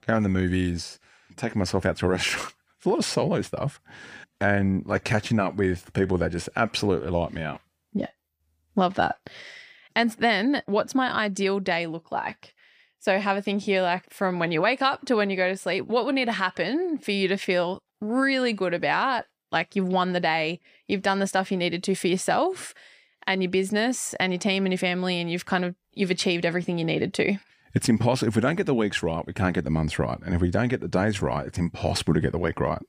going to the movies, taking myself out to a restaurant. it's a lot of solo stuff, and like catching up with people that just absolutely light me out. Yeah, love that. And then, what's my ideal day look like? so have a think here like from when you wake up to when you go to sleep what would need to happen for you to feel really good about like you've won the day you've done the stuff you needed to for yourself and your business and your team and your family and you've kind of you've achieved everything you needed to it's impossible if we don't get the weeks right we can't get the months right and if we don't get the days right it's impossible to get the week right